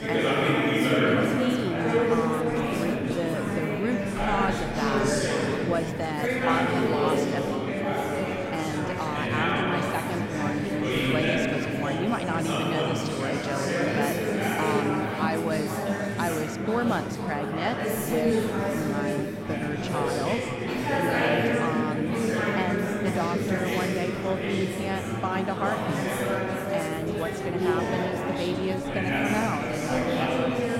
And mm-hmm. it it came um the the, the root cause of that was that i had lost a baby and uh, after my second born andrew blaze was born you might not even know this story jillian but um, i was i was four months pregnant with my third child and um, and the doctor one day told me we can't find a heartbeat and what's going to happen is the baby is going to come out and i remember